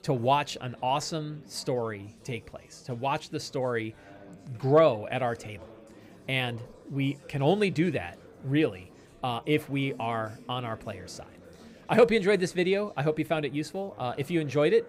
to watch an awesome story take place, to watch the story grow at our table. And we can only do that, really, uh, if we are on our player's side. I hope you enjoyed this video. I hope you found it useful. Uh, if you enjoyed it,